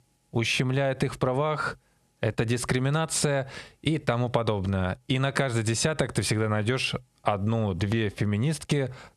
ущемляет их в правах, это дискриминация и тому подобное. И на каждый десяток ты всегда найдешь одну-две феминистки,